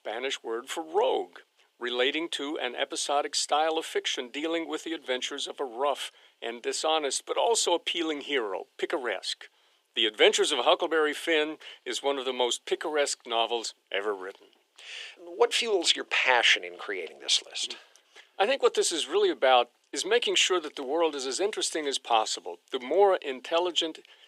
word for rogue. Relating to an episodic style of fiction dealing with the adventures of a rough and dishonest but also appealing hero, Picaresque. The Adventures of Huckleberry Finn is one of the most Picaresque novels ever written. What fuels your passion in creating this list? Mm-hmm. I think what this is really about is making sure that the world is as interesting as possible. The more intelligent,